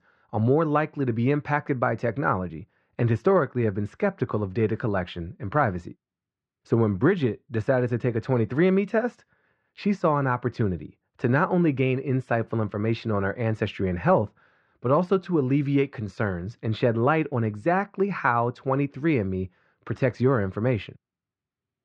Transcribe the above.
are more likely to be impacted by technology and historically have been skeptical of data collection and privacy. So, when Bridget decided to take a 23andMe test, she saw an opportunity to not only gain insightful information on our ancestry and health, but also to alleviate concerns and shed light on exactly how 23andMe protects your information.